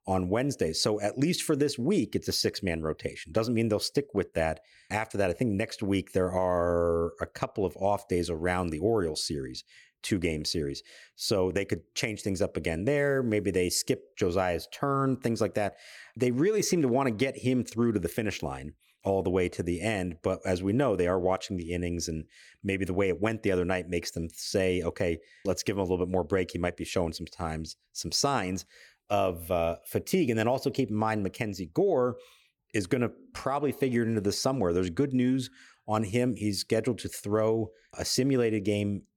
on Wednesday. So, at least for this week, it's a six man rotation. Doesn't mean they'll stick with that. After that, I think next week there are a couple of off days around the Orioles series, two game series. So, they could change things up again there. Maybe they skip Josiah's turn, things like that. They really seem to want to get him through to the finish line all the way to the end. But as we know, they are watching the innings, and maybe the way it went the other night makes them say, okay, let's give him a little bit more break. He might be showing sometimes some signs of uh, fatigue and then also keep in mind mackenzie gore is going to probably figure it into this somewhere there's good news on him he's scheduled to throw a simulated game